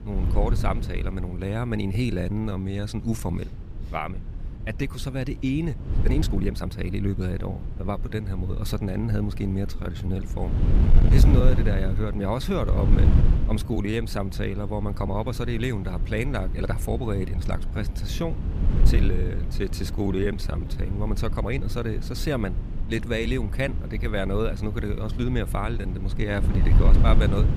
nogle korte samtaler med nogle lærere, men i en helt anden og mere sådan uformel ramme, at det kunne så være det ene, den ene skolehjemssamtale i løbet af et år, der var på den her måde, og så den anden havde måske en mere traditionel form. Det er sådan noget af det, der jeg har hørt, men jeg har også hørt om, øh, om hvor man kommer op, og så er det eleven, der har planlagt, eller der har forberedt en slags præsentation til, øh, til, til hvor man så kommer ind, og så, det, så ser man lidt, hvad eleven kan, og det kan være noget, altså nu kan det også lyde mere farligt, end det måske er, fordi det kan også bare være noget,